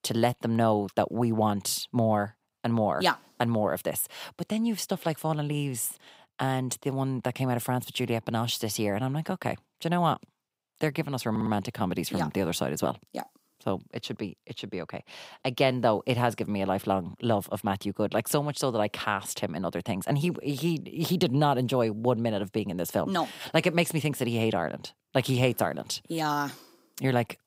to let them know that we want more and more yeah. and more of this. But then you have stuff like Fallen Leaves and the one that came out of France with Juliette Binoche this year. And I'm like, OK, do you know what? They're giving us romantic comedies from yeah. the other side as well. Yeah. So it should be it should be okay. Again, though, it has given me a lifelong love of Matthew Good. Like so much so that I cast him in other things. And he he he did not enjoy one minute of being in this film. No. Like it makes me think that he hates Ireland. Like he hates Ireland. Yeah. You're like, mm,